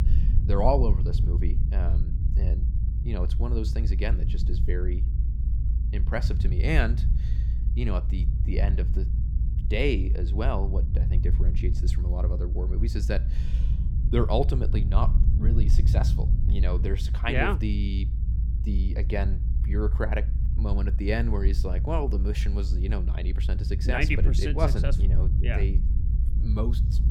they're all over this movie um and you know it's one of those things again that just is very impressive to me and you know at the the end of the day as well, what I think differentiates this from a lot of other war movies is that they're ultimately not really successful you know there's kind yeah. of the the again bureaucratic moment at the end where he's like, well, the mission was, you know, 90% of success, 90% but it, it wasn't, you know, yeah. they most,